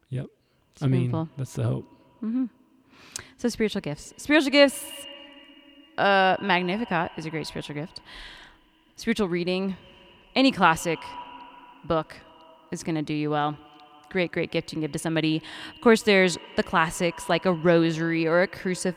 Yep. Spring I mean, pool. that's the hope. Mm-hmm. So, spiritual gifts. Spiritual gifts, Uh, Magnificat is a great spiritual gift. Spiritual reading, any classic book is going to do you well. Great, great gift you can give to somebody. Of course, there's the classics like a rosary or a